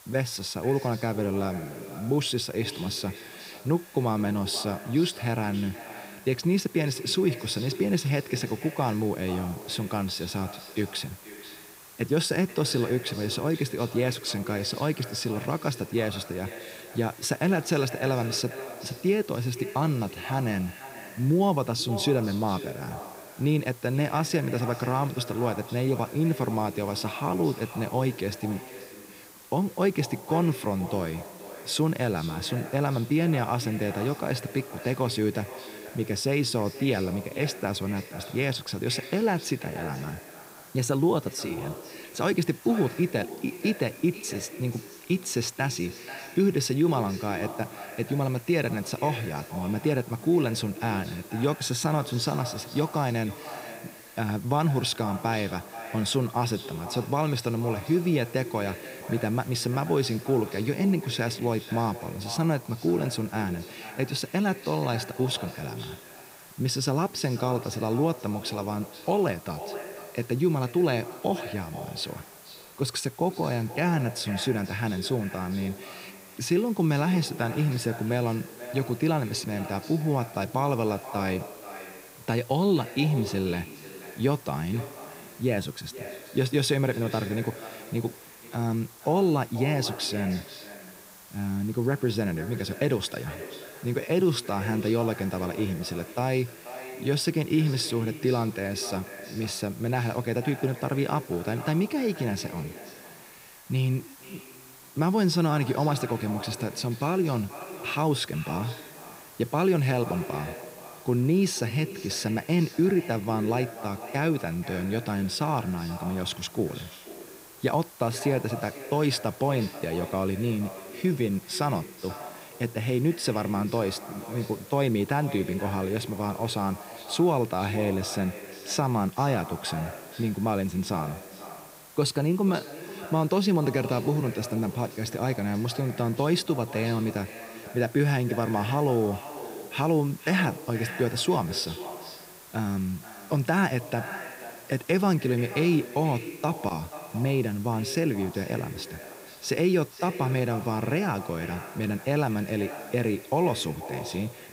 vessassa, ulkona kävelyllä, bussissa istumassa, nukkumaan menossa, just heränny. Tiedätkö, niissä pienissä suihkussa, niissä pienissä hetkissä, kun kukaan muu ei ole sun kanssa ja sä oot yksin. Että jos sä et ole silloin yksin, vaan jos sä oikeasti oot Jeesuksen kanssa, jos sä oikeasti silloin rakastat Jeesusta ja, ja sä elät sellaista elämää, missä sä tietoisesti annat hänen muovata sun sydämen maaperää – niin että ne asiat, mitä sä vaikka raamatusta luet, että ne ei ole vain informaatio, vaan sä haluat, että ne oikeasti, on, oikeasti konfrontoi sun elämää, sun elämän pieniä asenteita, jokaista pikku mikä seisoo tiellä, mikä estää sun näyttämästä Jeesukselta. jos sä elät sitä elämää ja sä luotat siihen, sä oikeasti puhut itse ite itsestä. Niin itsestäsi yhdessä Jumalan kanssa, että, että Jumala, mä tiedän, että sä ohjaat mua. Mä tiedän, että mä kuulen sun äänen. Että jokaisessa sä sanoit sun sanassa, että jokainen vanhurskaan päivä on sun asettama. Että sä oot valmistanut mulle hyviä tekoja, mitä mä, missä mä voisin kulkea jo ennen kuin sä edes loit maapallon. Sä sanoit, että mä kuulen sun äänen. Että jos sä elät tollaista uskon elämää, missä sä lapsen kaltaisella luottamuksella vaan oletat, että Jumala tulee ohjaamaan sua koska se koko ajan käännät sun sydäntä hänen suuntaan, niin silloin kun me lähestytään ihmisiä, kun meillä on joku tilanne, missä meidän pitää puhua tai palvella tai, tai olla ihmiselle jotain Jeesuksesta, jos, jos ei ymmärrä, mitä mä tarkoitan, niin kuin, niin kuin, ähm, olla Jeesuksen äh, niin kuin representative, mikä se on edustaja, niin kuin edustaa häntä jollakin tavalla ihmiselle tai jossakin ihmissuhdetilanteessa, missä me nähdään, että okei, tämä tyyppi nyt tarvitsee apua, tai, tai mikä ikinä se on, niin mä voin sanoa ainakin omasta kokemuksesta, että se on paljon hauskempaa ja paljon helpompaa, kun niissä hetkissä mä en yritä vaan laittaa käytäntöön jotain saarnaa, jonka mä joskus kuulin. Ja ottaa sieltä sitä toista pointtia, joka oli niin hyvin sanottu, että hei nyt se varmaan toist, niin kuin toimii tämän tyypin kohdalla, jos mä vaan osaan suoltaa heille sen saman ajatuksen, niin kuin mä olin sen saanut. Koska niin kuin mä, mä oon tosi monta kertaa puhunut tästä tämän podcastin aikana ja musta tuntuu, että tämä on toistuva teema, mitä, mitä pyhäinkin varmaan haluaa, haluaa tehdä oikeasti työtä Suomessa, Öm, on tämä, että, että evankeliumi ei ole tapaa, meidän vaan selviytyä elämästä. Se ei ole tapa meidän vaan reagoida meidän elämän eli eri olosuhteisiin.